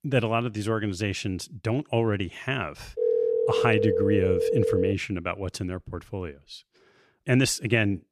that a lot of these organizations don't already have a high degree of information about what's in their portfolios. And this, again,